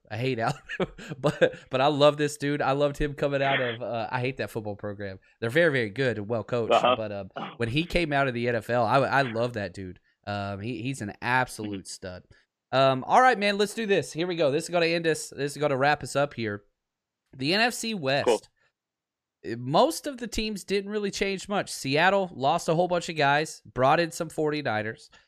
I hate Alabama. but, but I love this dude. I loved him coming out of. Uh, I hate that football program. They're very, very good and well coached. Uh-huh. But um, when he came out of the NFL, I, I love that dude. Um, he, he's an absolute mm-hmm. stud. Um, all right, man, let's do this. Here we go. This is going to end us. This is going to wrap us up here. The NFC West. Cool. Most of the teams didn't really change much. Seattle lost a whole bunch of guys, brought in some 49ers